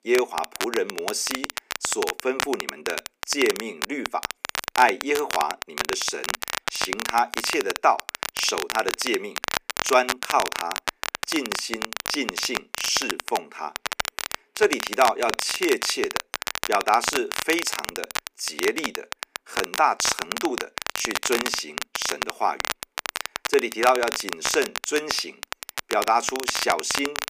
耶和华仆人摩西所吩咐你们的诫命律法，爱耶和华你们的神，行他一切的道，守他的诫命，专靠他，尽心尽兴侍奉他。”这里提到要切切的，表达是非常的竭力的，很大程度的去遵行神的话语。这里提到要谨慎遵行。表达出小心